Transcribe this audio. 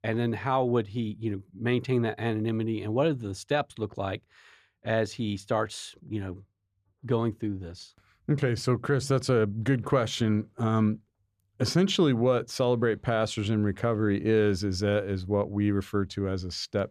and then, how would he, you know, maintain that anonymity? And what do the steps look like as he starts, you know, going through this? Okay, so Chris, that's a good question. Um, essentially, what Celebrate Pastors in Recovery is is that is what we refer to as a